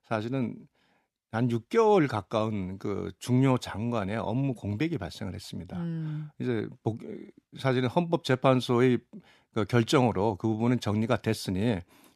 사실은 한 6개월 가까운 그 중요 장관의 업무 공백이 발생을 했습니다. 음. 이제 사실은 헌법재판소의 그 결정으로 그 부분은 정리가 됐으니